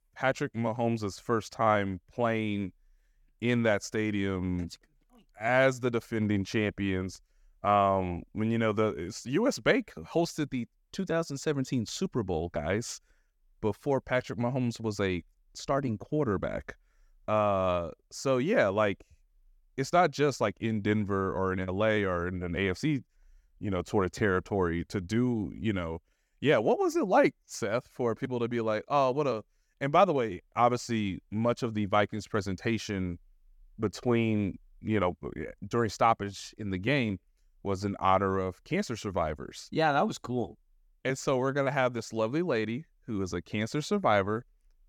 patrick mahomes' first time playing in that stadium as the defending champions um when you know the it's us bank hosted the 2017 super bowl guys before patrick mahomes was a starting quarterback uh so yeah like it's not just like in denver or in la or in an afc you know sort of territory to do you know yeah what was it like seth for people to be like oh what a and by the way obviously much of the vikings presentation between you know during stoppage in the game was an honor of cancer survivors yeah that was cool and so we're gonna have this lovely lady who is a cancer survivor